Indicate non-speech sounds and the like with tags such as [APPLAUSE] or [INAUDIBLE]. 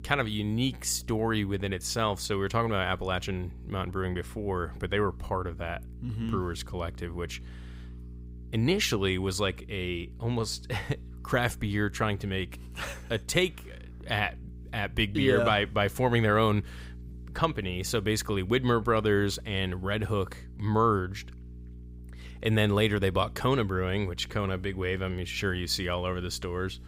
kind of a unique story within itself. So we were talking about Appalachian Mountain Brewing before, but they were part of that mm-hmm. brewer's collective, which initially was like a almost. [LAUGHS] Craft beer, trying to make a take at at big beer yeah. by by forming their own company. So basically, Widmer Brothers and Red Hook merged, and then later they bought Kona Brewing, which Kona Big Wave. I'm sure you see all over the stores.